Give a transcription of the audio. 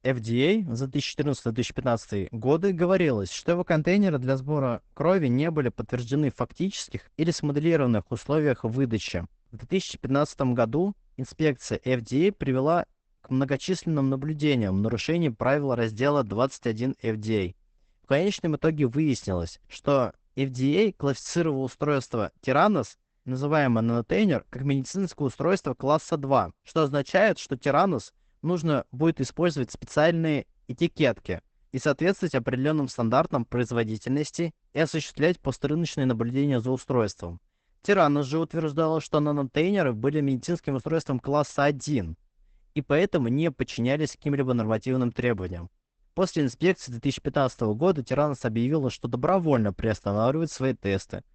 FDA за 2014-2015 годы говорилось, что его контейнеры для сбора крови не были подтверждены в фактических или смоделированных условиях выдачи. В 2015 году инспекция FDA привела к многочисленным наблюдениям в нарушении правил раздела 21 FDA. В конечном итоге выяснилось, что FDA классифицировало устройство Tyrannos, называемое Nanotainer, как медицинское устройство класса 2, что означает, что Tyrannos нужно будет использовать специальные этикетки и соответствовать определенным стандартам производительности и осуществлять пострыночные наблюдения за устройством. Тирана же утверждала, что нанотейнеры были медицинским устройством класса 1 и поэтому не подчинялись каким-либо нормативным требованиям. После инспекции 2015 года Тиранос объявила, что добровольно приостанавливает свои тесты,